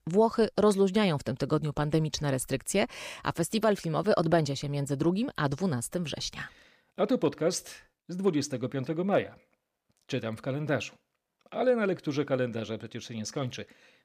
Włochy rozluźniają w tym tygodniu pandemiczne restrykcje, a festiwal filmowy odbędzie się między a 12 września. A to podcast z 25 maja. Czytam w kalendarzu. Ale na lekturze kalendarza przecież się nie skończy.